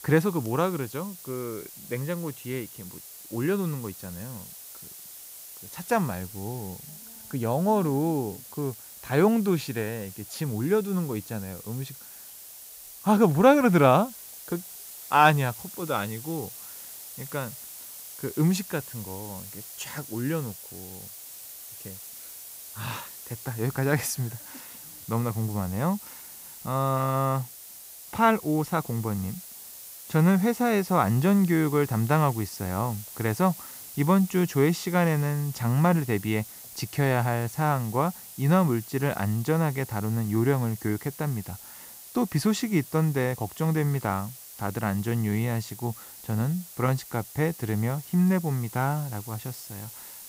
그래서 그 뭐라 그러죠 그 냉장고 뒤에 이렇게 뭐 올려두는 거 있잖아요 그, 그 찾자 말고 그 영어로 그 다용도실에 이렇게 짐 올려두는 거 있잖아요 음식 아그 뭐라 그러더라 그 아, 아니야 컵보드 아니고 약간 그 음식 같은 거쫙 올려놓고, 이렇게. 아, 됐다. 여기까지 하겠습니다. 너무나 궁금하네요. 어, 8540번님. 저는 회사에서 안전교육을 담당하고 있어요. 그래서 이번 주 조회 시간에는 장마를 대비해 지켜야 할 사항과 인화 물질을 안전하게 다루는 요령을 교육했답니다. 또비 소식이 있던데 걱정됩니다. 다들 안전 유의하시고 저는 브런치 카페 들으며 힘내봅니다 라고 하셨어요